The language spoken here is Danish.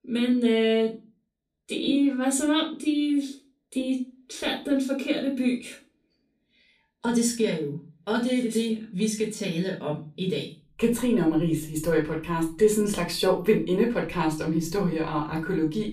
men øh, det var som om, de, de fandt den forkerte by. Og det sker jo. Og det er det, vi skal tale om i dag. Katrine og Maries historiepodcast, det er sådan en slags sjov vindende podcast om historie og arkeologi